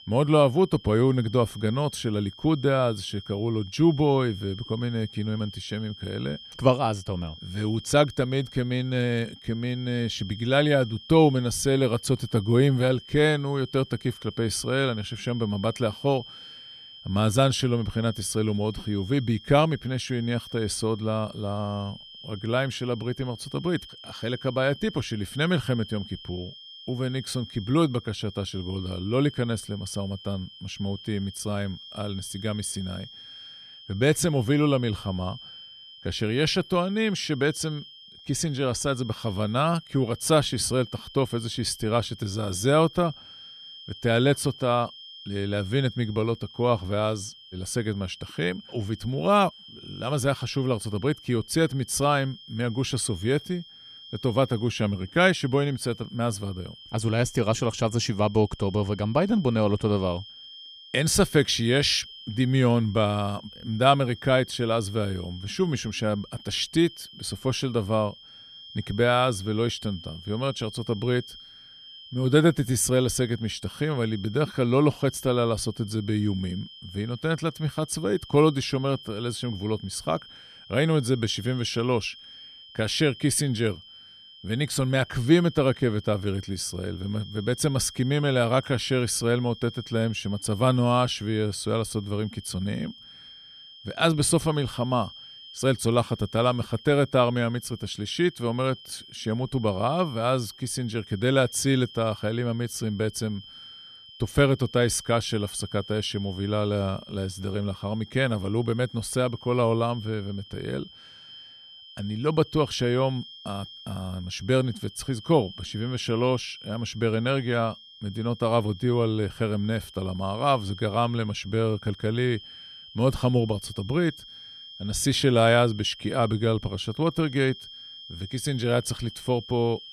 מאוד לא אהבו אותו פה, היו נגדו הפגנות של הליכוד דאז, שקראו לו Jew boy, ובכל מיני כינויים אנטישמיים כאלה. כבר אז, אתה אומר. והוא הוצג תמיד כמין, כמין שבגלל יהדותו הוא מנסה לרצות את הגויים, ועל כן הוא יותר תקיף כלפי ישראל. אני חושב שהיום במבט לאחור, המאזן שלו מבחינת ישראל הוא מאוד חיובי, בעיקר מפני שהוא הניח את היסוד ל- לרגליים של הברית עם ארצות הברית. החלק הבעייתי פה שלפני מלחמת יום כיפור, הוא וניקסון קיבלו את בקשתה של גולדה לא להיכנס למשא ומתן משמעותי עם מצרים על נסיגה מסיני. ובעצם הובילו למלחמה, כאשר יש הטוענים שבעצם קיסינג'ר עשה את זה בכוונה, כי הוא רצה שישראל תחטוף איזושהי סתירה שתזעזע אותה, ותאלץ אותה להבין את מגבלות הכוח ואז לסגת מהשטחים. ובתמורה, למה זה היה חשוב לארה״ב? כי היא הוציאה את מצרים מהגוש הסובייטי. לטובת הגוש האמריקאי, שבו היא נמצאת מאז ועד היום. אז אולי הסתירה של עכשיו זה 7 באוקטובר, וגם ביידן בונה על אותו דבר. אין ספק שיש דמיון בעמדה האמריקאית של אז והיום, ושוב, משום שהתשתית בסופו של דבר נקבעה אז ולא השתנתה. והיא אומרת שארה״ב מעודדת את ישראל לסגת משטחים, אבל היא בדרך כלל לא לוחצת עליה לעשות את זה באיומים, והיא נותנת לה תמיכה צבאית, כל עוד היא שומרת על איזשהם גבולות משחק. ראינו את זה ב-73', כאשר קיסינג'ר... וניקסון מעכבים את הרכבת האווירית לישראל, ובעצם מסכימים אליה רק כאשר ישראל מאותתת להם שמצבה נואש והיא עשויה לעשות דברים קיצוניים. ואז בסוף המלחמה, ישראל צולחת הטלה, מכתרת הארמיה המצרית השלישית, ואומרת שימותו ברעב, ואז קיסינג'ר, כדי להציל את החיילים המצרים, בעצם תופר את אותה עסקה של הפסקת האש שמובילה לה, להסדרים לאחר מכן, אבל הוא באמת נוסע בכל העולם ו- ומטייל. אני לא בטוח שהיום המשבר נתווה, צריך לזכור, ב-73' היה משבר אנרגיה, מדינות ערב הודיעו על חרם נפט על המערב, זה גרם למשבר כלכלי מאוד חמור בארצות הברית. הנשיא שלה היה אז בשקיעה בגלל פרשת ווטרגייט, וקיסינג'ר היה צריך לתפור פה